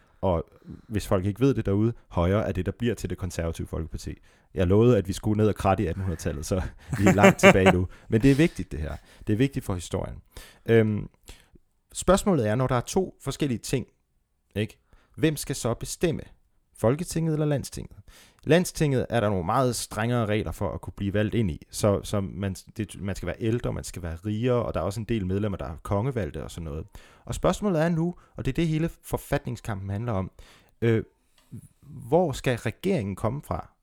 og hvis folk ikke ved det derude, Højre er det, der bliver til det konservative folkeparti. Jeg lovede, at vi skulle ned og kratte i 1800-tallet, så vi er langt tilbage nu. Men det er vigtigt det her. Det er vigtigt for historien. Øh, spørgsmålet er, når der er to forskellige ting Ik? Hvem skal så bestemme? Folketinget eller Landstinget? Landstinget er der nogle meget strengere regler for at kunne blive valgt ind i. Så, så man, det, man skal være ældre, man skal være rigere, og der er også en del medlemmer, der er kongevalgte og sådan noget. Og spørgsmålet er nu, og det er det hele forfatningskampen handler om, øh, hvor skal regeringen komme fra?